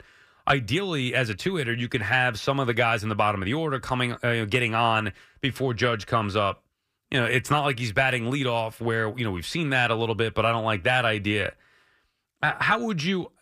ideally, as a two hitter, you can have some of the guys in the bottom of the order coming, uh, getting on before Judge comes up. You know, it's not like he's batting lead off. Where you know we've seen that a little bit, but I don't like that idea. How would you,